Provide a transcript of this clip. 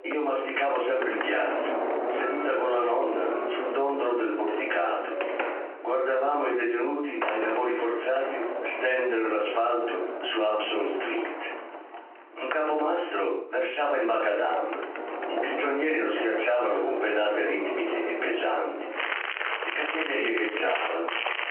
io masticavo sempre il ghiaccio seduta con la nonna sul dondolo del porticato. Guardavamo i detenuti ai lavori forzati stendere l'asfalto su Upson Street. Un capomastro versava il macadam. I prigionieri lo schiacciavano con pedate ritmiche e pesanti. Le catene riecheggiavano.